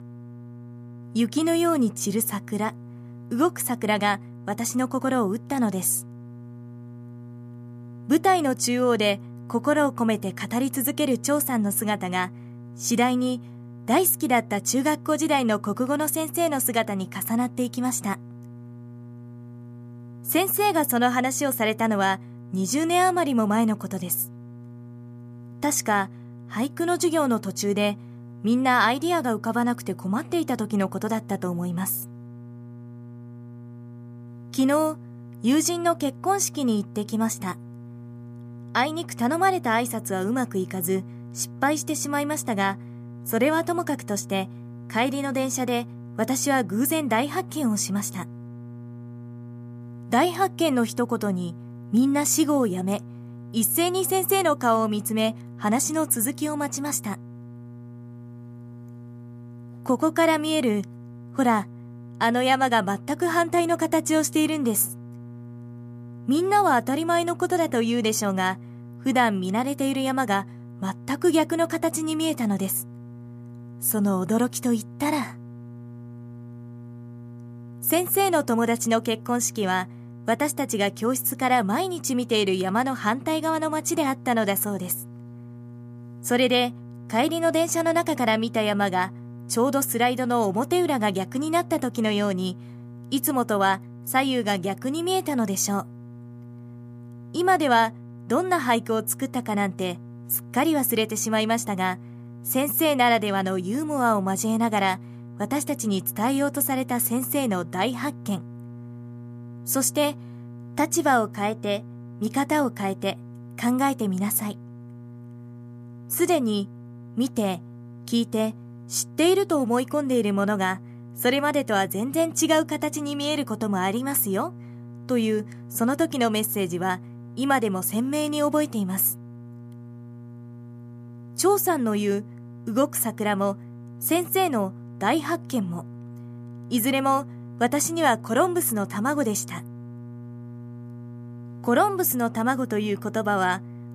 。雪のように散る桜、動く桜が私の心を打ったのです。舞台の中央で心を込めて語り続ける長さんの姿が次第に大好きだった中学校時代の国語の先生の姿に重なっていきました。先生がその話をされたのは20年余りも前のことです。確か、俳句の授業の途中で、みんなアイディアが浮かばなくて困っていた時のことだったと思います。昨日、友人の結婚式に行ってきました。あいにく頼まれた挨拶はうまくいかず、失敗してしまいましたが、それはともかくとして、帰りの電車で私は偶然大発見をしました。大発見の一言に、みんな死後をやめ、一斉に先生の顔を見つめ、話の続きを待ちました。ここから見える、ほら、あの山が全く反対の形をしているんです。みんなは当たり前のことだと言うでしょうが、普段見慣れている山が全く逆の形に見えたのです。その驚きと言ったら、先生の友達の結婚式は、私たちが教室から毎日見ている山の反対側の街であったのだそうです。それで帰りの電車の中から見た山がちょうどスライドの表裏が逆になった時のようにいつもとは左右が逆に見えたのでしょう。今ではどんな俳句を作ったかなんてすっかり忘れてしまいましたが先生ならではのユーモアを交えながら私たちに伝えようとされた先生の大発見。そして、立場を変えて、見方を変えて、考えてみなさい。すでに、見て、聞いて、知っていると思い込んでいるものが、それまでとは全然違う形に見えることもありますよ。という、その時のメッセージは、今でも鮮明に覚えています。長さんの言う、動く桜も、先生の大発見も、いずれも、私にはコロンブスの卵でした。コロンブスの卵という言葉は